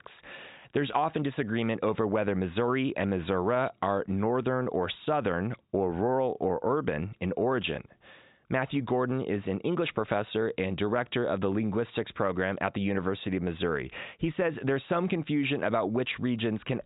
There's often disagreement over whether Missouri and Missouri are northern or southern, or rural or urban in origin. Matthew Gordon is an English professor and director of the linguistics program at the University of Missouri. He says there's some confusion about which regions can